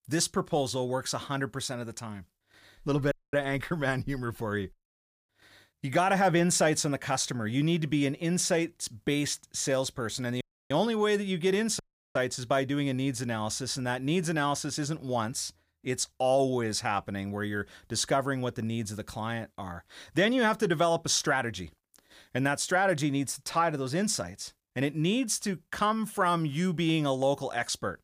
this proposal works hundred percent of the time a little bit of anchorman humor for you. You gotta have insights on the customer. You need to be an insights based salesperson. And the only way that you get insights is by doing a needs analysis. And that needs analysis isn't once, it's always happening where you're discovering what the needs of the client are. Then you have to develop a strategy. And that strategy needs to tie to those insights. And it needs to come from you being a local expert